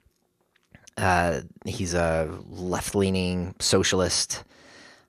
Uh, he's a left-leaning socialist